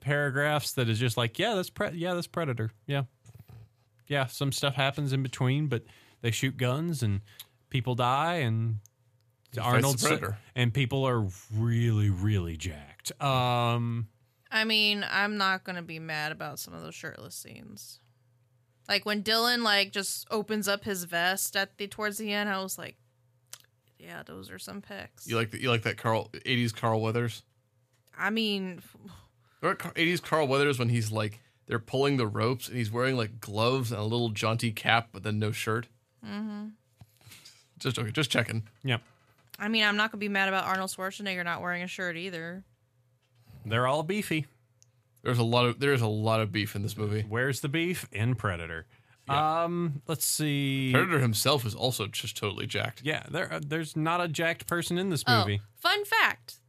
paragraphs that is just like, yeah, that's, pre- yeah, that's Predator. Yeah. Yeah, some stuff happens in between, but they shoot guns and people die and Arnold and people are really really jacked. Um I mean, I'm not going to be mad about some of those shirtless scenes. Like when Dylan like just opens up his vest at the towards the end, I was like Yeah, those are some picks. You like the, you like that Carl 80s Carl Weathers? I mean, or 80s Carl Weathers when he's like they're pulling the ropes, and he's wearing like gloves and a little jaunty cap, but then no shirt. Mm-hmm. Just okay, just checking. Yeah, I mean, I'm not gonna be mad about Arnold Schwarzenegger not wearing a shirt either. They're all beefy. There's a lot of there's a lot of beef in this movie. Where's the beef in Predator? Yeah. Um, let's see. Predator himself is also just totally jacked. Yeah, there, uh, there's not a jacked person in this movie. Oh, fun fact: